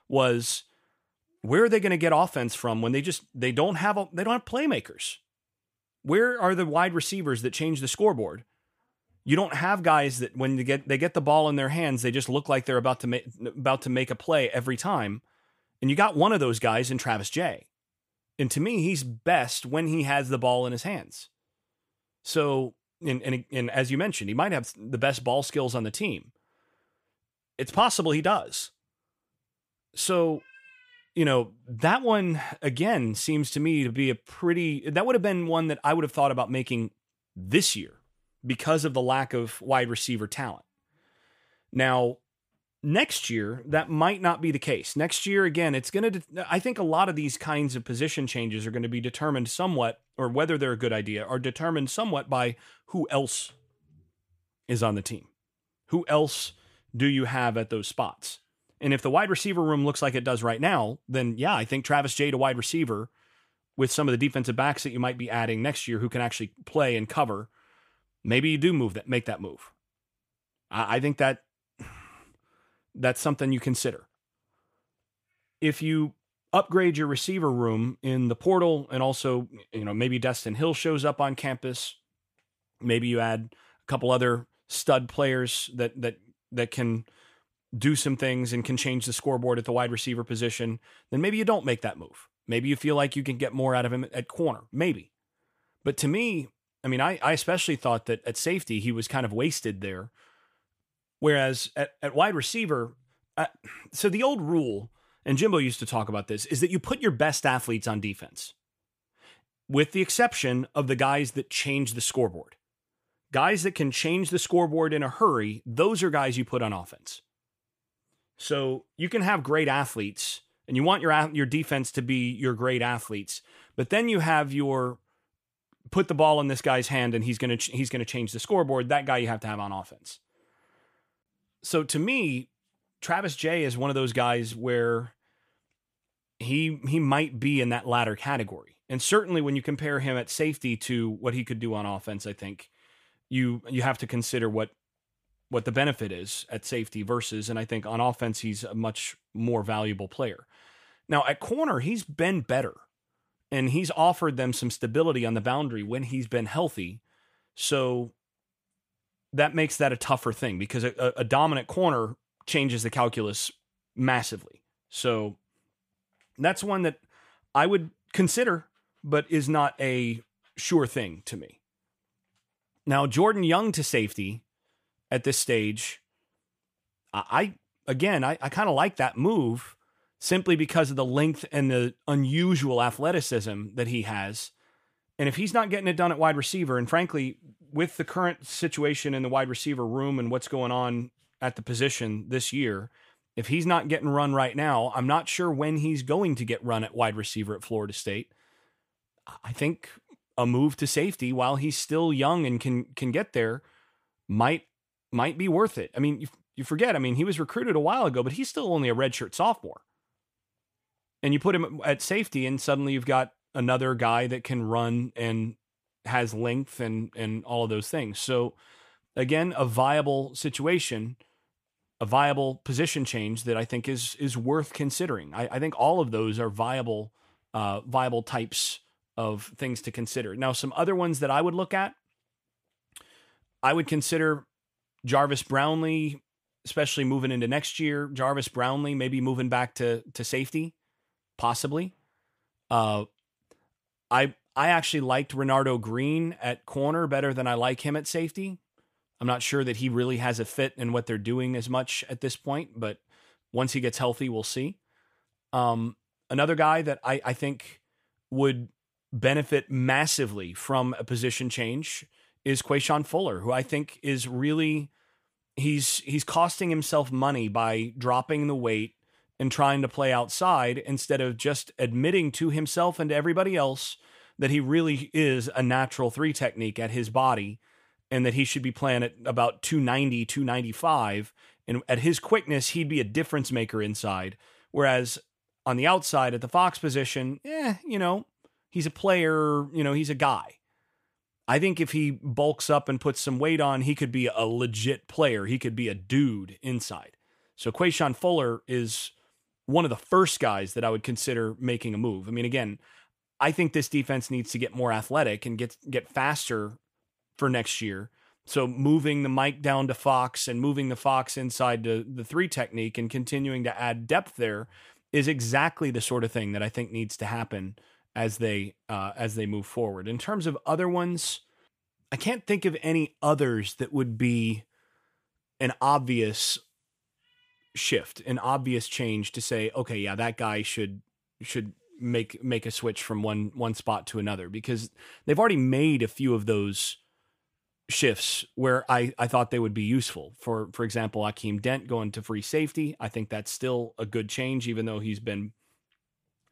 was where are they going to get offense from when they just they don't have a, they don't have playmakers where are the wide receivers that change the scoreboard you don't have guys that when they get they get the ball in their hands they just look like they're about to make about to make a play every time and you got one of those guys in Travis J and to me he's best when he has the ball in his hands so and, and, and as you mentioned he might have the best ball skills on the team it's possible he does so you know that one again seems to me to be a pretty that would have been one that i would have thought about making this year because of the lack of wide receiver talent now next year that might not be the case next year again it's going to de- i think a lot of these kinds of position changes are going to be determined somewhat or whether they're a good idea are determined somewhat by who else is on the team. Who else do you have at those spots? And if the wide receiver room looks like it does right now, then yeah, I think Travis Jade, a wide receiver, with some of the defensive backs that you might be adding next year who can actually play and cover, maybe you do move that, make that move. I, I think that that's something you consider. If you Upgrade your receiver room in the portal, and also, you know, maybe Destin Hill shows up on campus. Maybe you add a couple other stud players that that that can do some things and can change the scoreboard at the wide receiver position. Then maybe you don't make that move. Maybe you feel like you can get more out of him at corner. Maybe, but to me, I mean, I I especially thought that at safety he was kind of wasted there. Whereas at at wide receiver, I, so the old rule. And Jimbo used to talk about this is that you put your best athletes on defense with the exception of the guys that change the scoreboard. Guys that can change the scoreboard in a hurry, those are guys you put on offense. So, you can have great athletes and you want your your defense to be your great athletes, but then you have your put the ball in this guy's hand and he's going to ch- he's going to change the scoreboard, that guy you have to have on offense. So to me, Travis Jay is one of those guys where he he might be in that latter category, and certainly when you compare him at safety to what he could do on offense, I think you you have to consider what what the benefit is at safety versus. And I think on offense, he's a much more valuable player. Now at corner, he's been better, and he's offered them some stability on the boundary when he's been healthy. So that makes that a tougher thing because a, a dominant corner. Changes the calculus massively. So that's one that I would consider, but is not a sure thing to me. Now, Jordan Young to safety at this stage, I, again, I, I kind of like that move simply because of the length and the unusual athleticism that he has. And if he's not getting it done at wide receiver, and frankly, with the current situation in the wide receiver room and what's going on, at the position this year, if he's not getting run right now, I'm not sure when he's going to get run at wide receiver at Florida State. I think a move to safety while he's still young and can can get there might might be worth it. I mean, you, f- you forget. I mean, he was recruited a while ago, but he's still only a redshirt sophomore. And you put him at safety, and suddenly you've got another guy that can run and has length and and all of those things. So again, a viable situation a viable position change that I think is, is worth considering. I, I think all of those are viable, uh, viable types of things to consider. Now, some other ones that I would look at, I would consider Jarvis Brownlee, especially moving into next year, Jarvis Brownlee, maybe moving back to, to safety possibly. Uh, I, I actually liked Renardo green at corner better than I like him at safety. I'm not sure that he really has a fit in what they're doing as much at this point, but once he gets healthy, we'll see. Um, another guy that I, I think would benefit massively from a position change is Quayshon Fuller, who I think is really he's he's costing himself money by dropping the weight and trying to play outside instead of just admitting to himself and to everybody else that he really is a natural three technique at his body. And that he should be playing at about 290, 295. And at his quickness, he'd be a difference maker inside. Whereas on the outside at the Fox position, eh, you know, he's a player, you know, he's a guy. I think if he bulks up and puts some weight on, he could be a legit player. He could be a dude inside. So Quayshawn Fuller is one of the first guys that I would consider making a move. I mean, again, I think this defense needs to get more athletic and get get faster. For next year, so moving the mic down to Fox and moving the Fox inside to the three technique and continuing to add depth there is exactly the sort of thing that I think needs to happen as they uh, as they move forward. In terms of other ones, I can't think of any others that would be an obvious shift, an obvious change to say, okay, yeah, that guy should should make make a switch from one one spot to another because they've already made a few of those. Shifts where I, I thought they would be useful for, for example, Akeem Dent going to free safety. I think that's still a good change, even though he's been